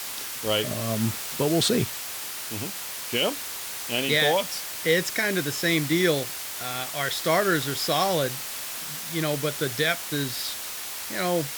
right um but we'll see mm-hmm. jim any yeah, thoughts it's kind of the same deal uh our starters are solid you know but the depth is you know